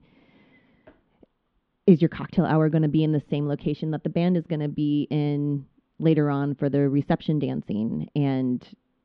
is your cocktail hour going to be in the same location that the band is going to be in later on for the reception dancing? And